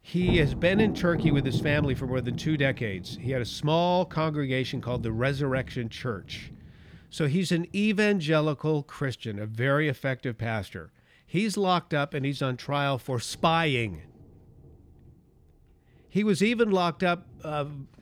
He has been in Turkey with his family for more than two decades. He had a small congregation called the Resurrection Church. So he's an evangelical Christian, a very effective pastor. He's locked up and he's on trial for spying. He was even locked up, uh,